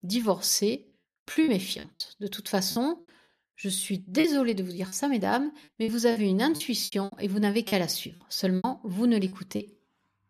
divorcée, plus méfiante. De toute façon, je suis désolée de vous dire ça, mesdames, mais vous avez une intuition et vous n'avez qu'à la suivre. Seulement, vous ne l'écoutez